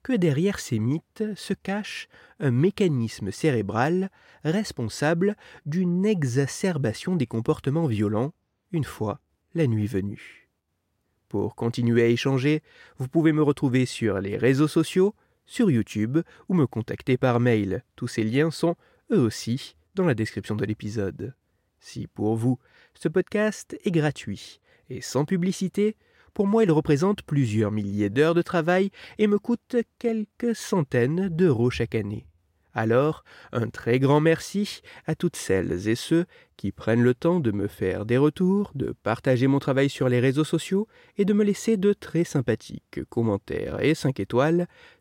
que derrière ces mythes se cache un mécanisme cérébral responsable d'une exacerbation des comportements violents une fois la nuit venue. Pour continuer à échanger, vous pouvez me retrouver sur les réseaux sociaux, sur YouTube, ou me contacter par mail. Tous ces liens sont, eux aussi, dans la description de l'épisode. Si pour vous, ce podcast est gratuit et sans publicité, pour moi, il représente plusieurs milliers d'heures de travail et me coûte quelques centaines d'euros chaque année. Alors, un très grand merci à toutes celles et ceux qui prennent le temps de me faire des retours, de partager mon travail sur les réseaux sociaux et de me laisser de très sympathiques commentaires et 5 étoiles